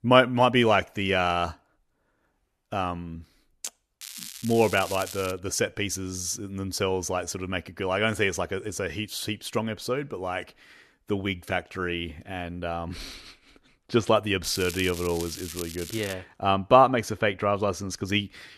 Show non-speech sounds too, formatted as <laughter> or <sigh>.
might might be like the, uh um, more about like the the set pieces in themselves, like sort of make it good. Like, I don't say it's like a, it's a heap heap strong episode, but like the Wig Factory and um. <laughs> Just like the absurdity of it all is, is really good. Yeah. Um, Bart makes a fake driver's license because he